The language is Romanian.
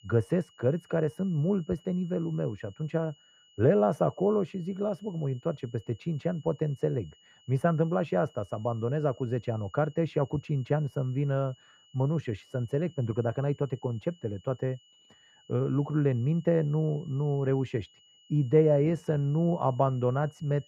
găsesc cărți care sunt mult peste nivelul meu și atunci le las acolo și zic, las mă, mă întoarce peste 5 ani, poate înțeleg. Mi s-a întâmplat și asta, să abandonez acum 10 ani o carte și acum 5 ani să-mi vină mânușă și să înțeleg, pentru că dacă n-ai toate conceptele, toate lucrurile în minte, nu, nu reușești. Ideea e să nu abandonați